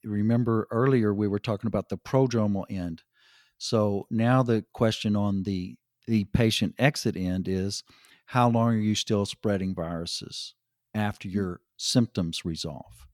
remember earlier we were talking about the prodromal end. So now the question on the the patient exit end is how long are you still spreading viruses after your symptoms resolve?